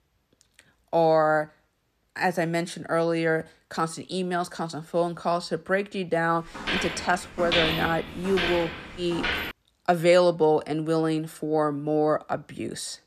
or as I mentioned earlier, constant emails, constant phone calls to break you down and to test whether or not you will be available and willing for more abuse.